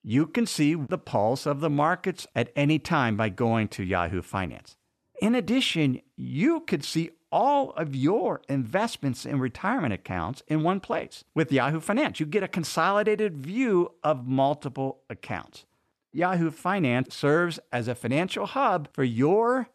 You can see the pulse of the markets at any time by going to Yahoo Finance. In addition, you could see all of your investments in retirement accounts in one place. With Yahoo Finance, you get a consolidated view of multiple accounts. Yahoo Finance serves as a financial hub for your